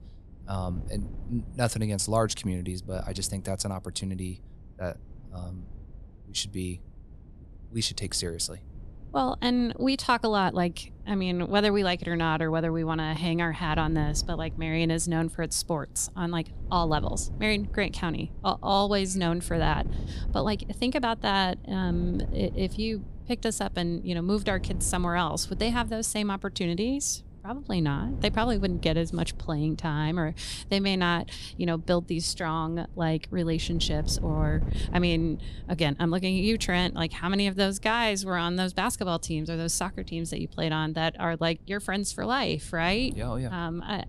Um, and nothing against large communities, but I just think that's an opportunity that um, we should be we should take seriously. Well, and we talk a lot, like. I mean whether we like it or not or whether we want to hang our hat on this but like Marion is known for its sports on like all levels. Marion Grant County always known for that. But like think about that um if you picked us up and you know moved our kids somewhere else would they have those same opportunities? Probably not. They probably wouldn't get as much playing time or they may not, you know, build these strong like relationships or, I mean, again, I'm looking at you, Trent, like how many of those guys were on those basketball teams or those soccer teams that you played on that are like your friends for life. Right. Yeah, oh, yeah. Um,